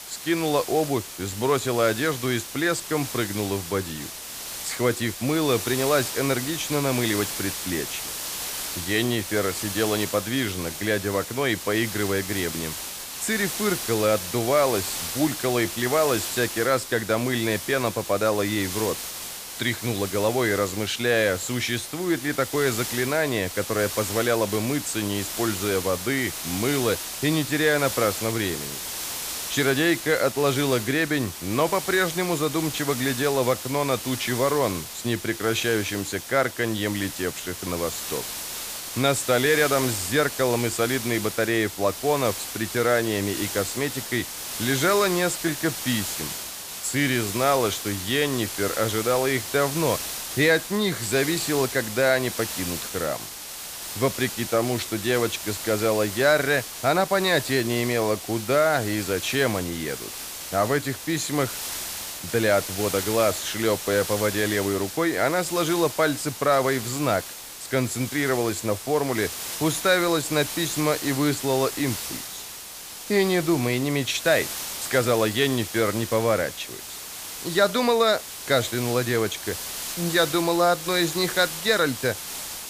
скинула обувь, сбросила одежду и с плеском прыгнула в бадью. Схватив мыло, принялась энергично намыливать предплечье. Енифера сидела неподвижно, глядя в окно и поигрывая гребнем. Цири фыркала, отдувалась, булькала и плевалась всякий раз, когда мыльная пена попадала ей в рот, тряхнула головой, размышляя, существует ли такое заклинание, которое позволяло бы мыться, не используя воды, мыло и не теряя напрасно времени. Чародейка отложила гребень, но по-прежнему задумчиво глядела в окно на тучи ворон с непрекращающимся карканьем летевших на восток. На столе рядом с зеркалом и солидной батареей флаконов с притираниями и косметикой лежало несколько писем, Цири знала, что Йеннифер ожидала их давно, и от них зависело, когда они покинут храм. Вопреки тому, что девочка сказала Ярре, она понятия не имела, куда и зачем они едут. А в этих письмах, для отвода глаз, шлепая по воде левой рукой, она сложила пальцы правой в знак, сконцентрировалась на формуле, уставилась на письма и выслала импульс. «И не думай, не мечтай», — сказала Йеннифер, не поворачиваясь. «Я думала...» — кашлянула девочка. «Я думала, одно из них от Геральта...»